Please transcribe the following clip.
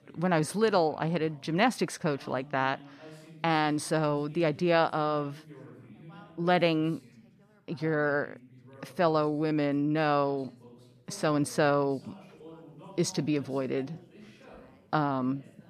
when I was little, I had a gymnastics coach like that and so the idea of letting your fellow women know so-and-so is to be avoided um,